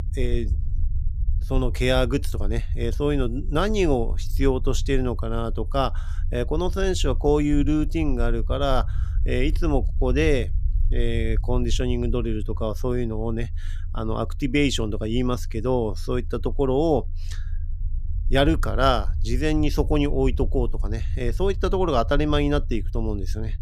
そのケアグッズとかねそういうの何を必要としているのかなとかこの選手はこういうルーティンがあるからいつもここでえー、コンディショニングドリルとかはそういうのをね、あのアクティベーションとか言いますけど、そういったところをやるから、事前にそこに置いとこうとかね、えー、そういったところが当たり前になっていくと思うんですよね